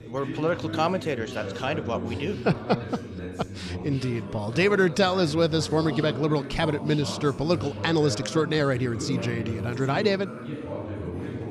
We're political commentators. That's kind of what we do. Indeed, Paul. David Hurtel is with us, former Quebec Liberal Cabinet Minister, political analyst extraordinaire right here at CJD 800. Hi, David.